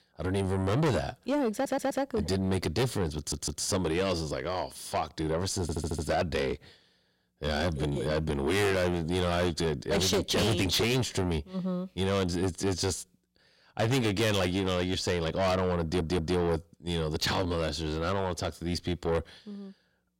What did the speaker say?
I don't even remember that yeah exactly it didn't make a difference but to somebody else is like oh fuck dude ever since that day yeah I've been yeah. I've been weird I you know I, I like everything changed. everything changed for me mm-hmm. you know it, it, it's just. I think again, like you know, like you're saying, like oh, I don't want to deal with you know the child molesters, and I don't want to talk to these people.